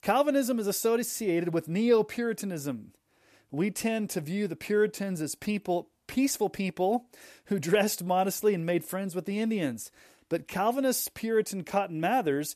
Calvinism is associated with neo Puritanism. We tend to view the Puritans as people, peaceful people who dressed modestly and made friends with the Indians. But Calvinist Puritan Cotton Mathers